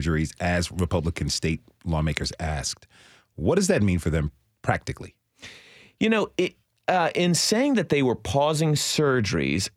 as republican state lawmakers asked. what does that mean for them? Practically, you know, it, uh, in saying that they were pausing surgeries,